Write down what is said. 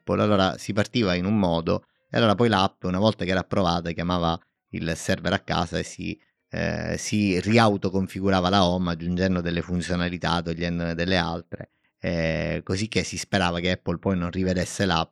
allora si partiva in un modo e allora poi l'app, una volta che era approvata, chiamava il server a casa e si, eh, si riautoconfigurava la Home aggiungendo delle funzionalità, togliendone delle altre. Eh, Così che si sperava che Apple poi non rivedesse